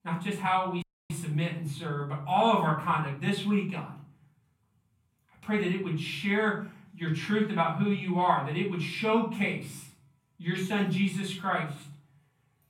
not just how we submit and serve but all of our conduct this week god i pray that it would share your truth about who you are that it would showcase your son jesus christ